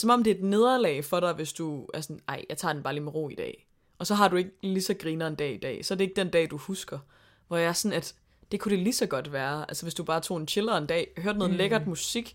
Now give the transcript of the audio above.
som om, det er et nederlag for dig, hvis du altså, nej, ej, jeg tager den bare lige med ro i dag. Og så har du ikke lige så griner en dag i dag. Så det er ikke den dag, du husker. Hvor jeg er sådan, at det kunne det lige så godt være. Altså hvis du bare tog en chiller en dag, hørte noget mm. lækkert musik,